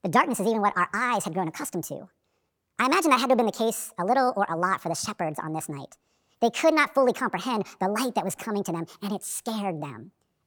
The darkness is even what our eyes had grown accustomed to. I imagine that had to have been the case a little or a lot for the shepherds on this night. They could not fully comprehend the light that was coming to them, and it scared them,